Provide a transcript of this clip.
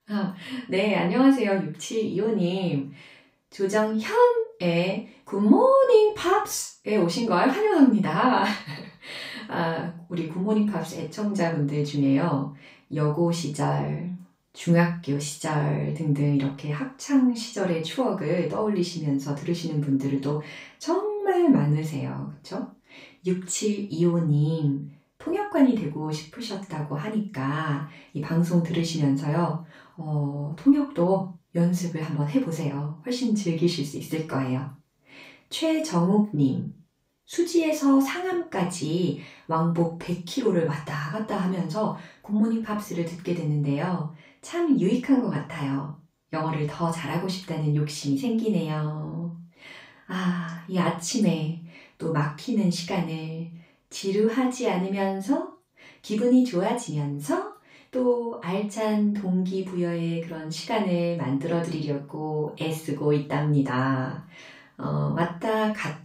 네, 안녕하세요. 6725님. 조정현의 굿모닝 팝스! 네, 오신 걸 환영합니다. 아, 우리 굿모닝 팝스 애청자분들 중에요. 여고 시절, 중학교 시절 등등 이렇게 학창 시절의 추억을 떠올리시면서 들으시는 분들도 정말 많으세요. 그쵸? 6725님, 통역관이 되고 싶으셨다고 하니까 이 방송 들으시면서요, 어, 통역도 연습을 한번 해보세요. 훨씬 즐기실 수 있을 거예요. 최정욱님, 수지에서 상암까지 왕복 100km를 왔다 갔다 하면서 굿모닝 팝스를 듣게 됐는데요. 참 유익한 것 같아요. 영어를 더 잘하고 싶다는 욕심이 생기네요. 아, 이 아침에 또 막히는 시간을 지루하지 않으면서 기분이 좋아지면서 또 알찬 동기부여의 그런 시간을 만들어드리려고 애쓰고 있답니다. 어, 왔다,